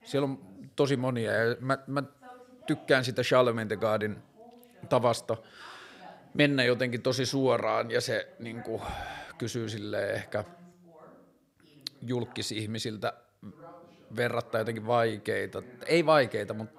siellä on tosi monia, ja mä, mä tykkään sitä Charlemagne tavasta mennä jotenkin tosi suoraan, ja se niin kuin, kysyy silleen ehkä julkisihmisiltä, verratta jotenkin vaikeita, ei vaikeita, mutta